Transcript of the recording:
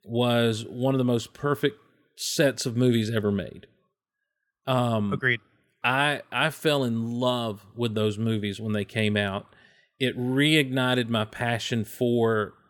was one of the most perfect sets of movies ever made. Um, Agreed. I, I fell in love with those movies when they came out. It reignited my passion for